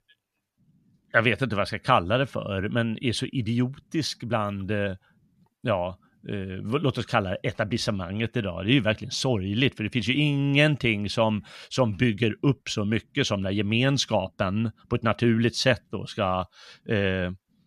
Jag vet inte vad jag ska kalla det för, men är så idiotisk bland. Ja, låt oss kalla det etablissemanget idag. Det är ju verkligen sorgligt, för det finns ju ingenting som som bygger upp så mycket som när gemenskapen på ett naturligt sätt då ska. Eh,